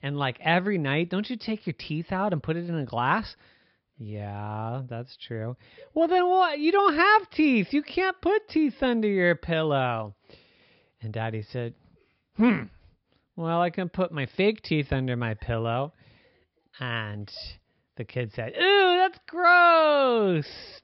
And like every night, don't you take your teeth out and put it in a glass? Yeah, that's true. Well, then what? Well, you don't have teeth. You can't put teeth under your pillow. And daddy said, Hmm, well, I can put my fake teeth under my pillow. And the kid said, Ooh, that's gross.